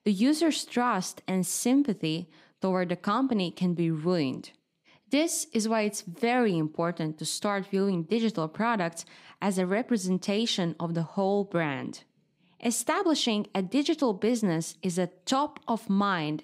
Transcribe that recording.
the user's trust and sympathy toward the company can be ruined. This is why it's very important to start viewing digital products as a representation of the whole brand. Establishing a digital business is a top of mind